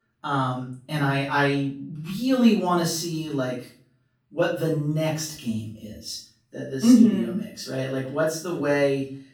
and I I really want to see, like, what the next game is that the mm-hmm. studio makes right like what's the way